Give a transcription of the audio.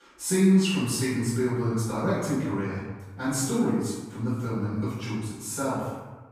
scenes from Steven Spielberg's directing career, and stories from the filming of Jaws itself.